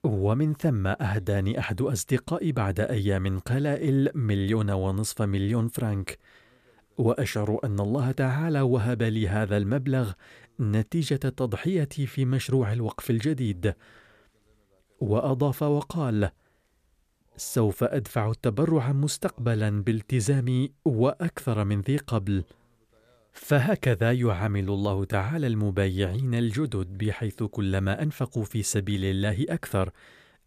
ومن ثم اهداني احد اصدقائي بعد ايام قلائل مليون ونصف مليون فرنك وأشعر أن الله تعالى وهب لي هذا المبلغ نتيجة تضحيتي في مشروع الوقف الجديد وأضاف وقال سوف أدفع التبرع مستقبلا بالتزامي وأكثر من ذي قبل فهكذا يعامل الله تعالى المبايعين الجدد بحيث كلما أنفقوا في سبيل الله أكثر